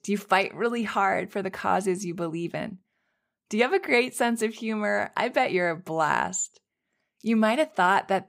do you fight really hard for the causes you believe in do you have a great sense of humor i bet you're a blast you might have thought that